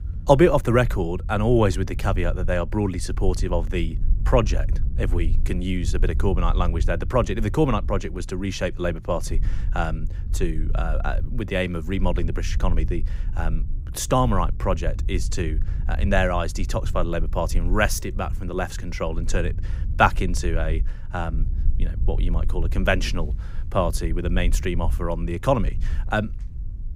Albeit off the record, and always with the caveat that they are broadly supportive of the project, if we can use a bit of Corbynite language there. The project, if the Corbynite project was to reshape the Labour Party um, to, uh, uh, with the aim of remodelling the British economy, the um, Starmerite project is to, uh, in their eyes, detoxify the Labour Party and wrest it back from the left's control and turn it back into a, um, you know, what you might call a conventional party with a mainstream offer on the economy. Um,